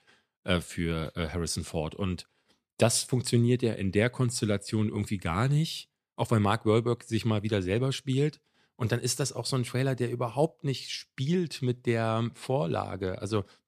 für Harrison Ford. Und das funktioniert ja in der Konstellation irgendwie gar nicht, auch weil Mark Wahlberg sich mal wieder selber spielt. Und dann ist das auch so ein Trailer, der überhaupt nicht spielt mit der Vorlage. Also,